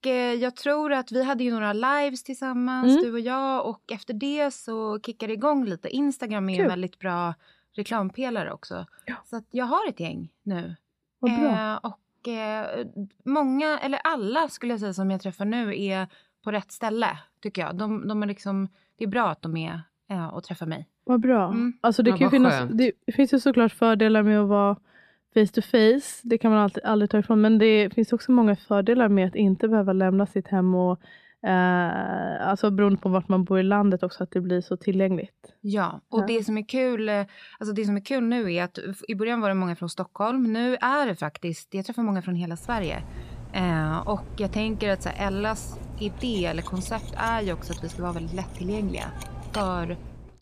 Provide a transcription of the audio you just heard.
jag tror att vi hade ju några lives tillsammans, mm. du och jag, och efter det så kickade det igång lite. Instagram är Kul. en väldigt bra reklampelare också. Ja. Så att jag har ett gäng nu. Bra. Eh, och eh, många, eller alla skulle jag säga jag som jag träffar nu är på rätt ställe, tycker jag. De, de är liksom Det är bra att de är eh, och träffar mig. Vad bra. Mm, alltså det, ja, kan ju vad finnas, det finns ju såklart fördelar med att vara face to face. Det kan man alltid, aldrig ta ifrån. Men det finns också många fördelar med att inte behöva lämna sitt hem. Och, eh, alltså Beroende på vart man bor i landet också, att det blir så tillgängligt. Ja, och ja. Det, som är kul, alltså det som är kul nu är att i början var det många från Stockholm. Nu är det faktiskt, jag träffar många från hela Sverige. Eh, och jag tänker att så Ellas idé eller koncept är ju också att vi ska vara väldigt lättillgängliga